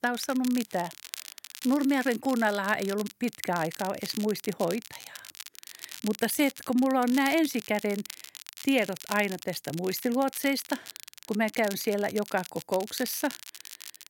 ole sanonut mitään. Nurmijärven kunnallahan ei ollut pitkä aikaa edes muistihoitajaa. Mutta se, että kun mulla on nämä ensikäden tiedot aina tästä muistiluotseista, kun mä käyn siellä joka kokouksessa